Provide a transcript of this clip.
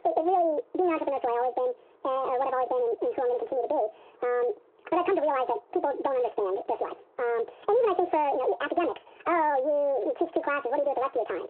it, it really being an entrepreneur is who i always been uh, or what i've always been and, and who i'm going to continue to be um, but i've come to realize that people don't understand this life um, and even i think for you know academics oh you you teach two classes what do you do with the rest of your time